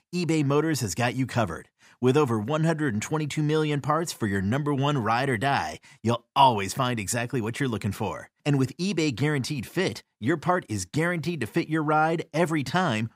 eBay Motors has got you covered. With over 122 million parts for your number one ride or die, you'll always find exactly what you're looking for. And with eBay Guaranteed Fit, your part is guaranteed to fit your ride every time